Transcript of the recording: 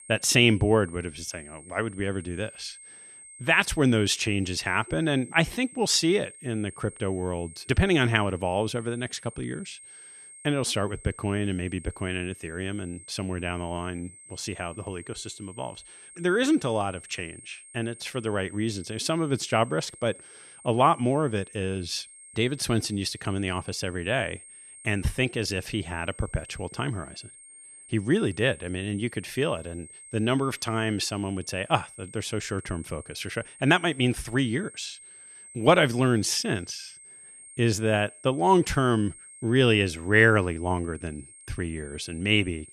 that same board would have been saying, Oh, why would we ever do this? That's when those changes happen. And I think we'll see it in the crypto world, depending on how it evolves over the next couple of years. And it'll start with Bitcoin and maybe Bitcoin and Ethereum. And somewhere down the line, we'll see how the whole ecosystem evolves. But there isn't a lot of change, and it's for the right reasons. I mean, some of it's job risk, but a lot more of it is David Swenson used to come in the office every day and think as if he had a perpetual time horizon. He really did. I mean, and you could feel it. And the number of times someone would say, oh, they're so short term focused. or And that might mean three years. What I've learned since is that the long term, really is rarely longer than three years and maybe